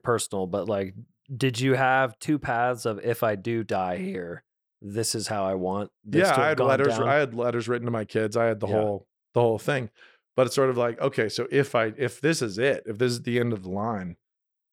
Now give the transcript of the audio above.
personal, but like. Did you have two paths of if I do die here, this is how I want this? Yeah, to have I had gone letters. R- I had letters written to my kids. I had the yeah. whole, the whole thing. But it's sort of like, okay, so if I if this is it, if this is the end of the line,